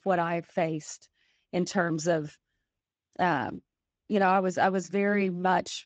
what I faced in terms of, um, you know, I was I was very much